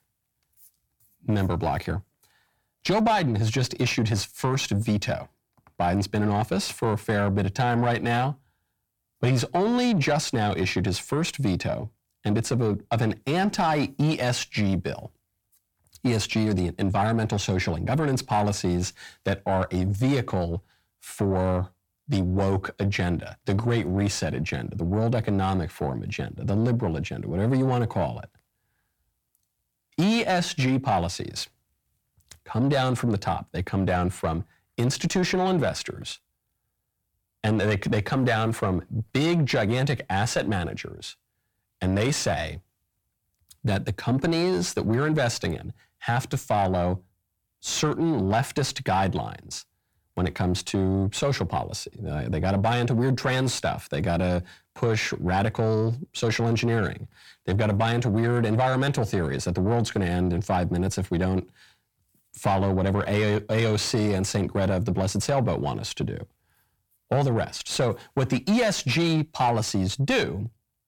member block here. Joe Biden has just issued his first veto. Biden's been in office for a fair bit of time right now, but he's only just now issued his first veto, and it's of, a, of an anti ESG bill. ESG are the environmental, social, and governance policies that are a vehicle for. The woke agenda, the great reset agenda, the World Economic Forum agenda, the liberal agenda, whatever you want to call it. ESG policies come down from the top. They come down from institutional investors and they, they come down from big, gigantic asset managers. And they say that the companies that we're investing in have to follow certain leftist guidelines. When it comes to social policy, they got to buy into weird trans stuff. They got to push radical social engineering. They've got to buy into weird environmental theories that the world's going to end in five minutes if we don't follow whatever AOC and St. Greta of the Blessed Sailboat want us to do. All the rest. So, what the ESG policies do